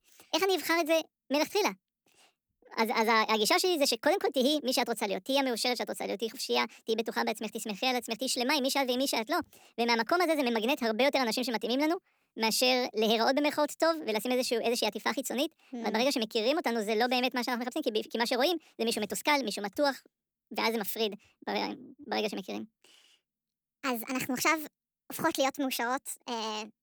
איך אני אבחר את זה מלכתחילה? אז, אז הגישה שלי זה שקודם כל תהי מי שאת רוצה להיות, תהי המאושרת שאת רוצה להיות, תהי חופשייה, תהי בטוחה בעצמך, תהי שמחי על עצמך, תהי שלמה עם מי שאת ועם מי שאת לא. ומהמקום הזה זה ממגנט הרבה יותר אנשים שמתאימים לנו, מאשר להיראות במרכאות טוב ולשים איזושה, איזושהי עטיפה חיצונית. Mm. אבל ברגע שמכירים אותנו זה לא באמת מה שאנחנו מחפשים, כי, כי מה שרואים זה מישהו מתוסכל, מישהו מתוח, ואז זה מפריד. ברגע שמכירים. אז אנחנו עכשיו הופכות להיות מאושרות, אה,